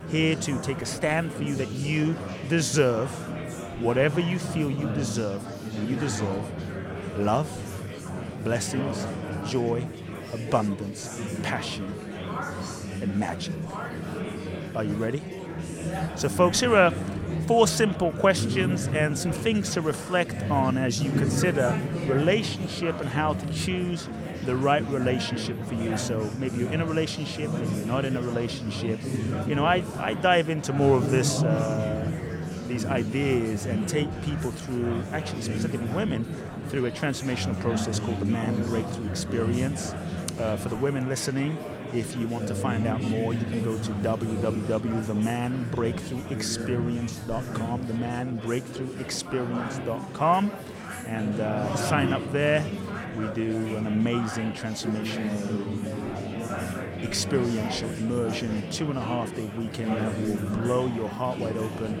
here to take a stand for you that you deserve whatever you feel you deserve and you deserve love, blessings, joy, abundance, passion and magic. Are you ready? So folks, here are four simple questions and some things to reflect on as you consider relationship and how to choose the right relationship for you. So maybe you're in a relationship, maybe you're not in a relationship. You know, I I dive into more of this uh these ideas and take people through actually specifically women through a transformational process called the man breakthrough experience uh, for the women listening if you want to find out more you can go to www the man breakthrough experience.com the man breakthrough experience.com and uh, sign up there we do an amazing transformational uh, Experiential immersion, two and a half day weekend that will blow your heart wide open,